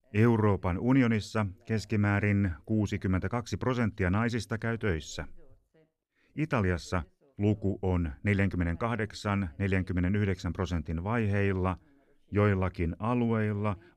Euroopan unionissa keskimäärin 62 prosenttia naisista käy töissä. Italiassa Luku on 48-49 prosentin vaiheilla, joillakin alueilla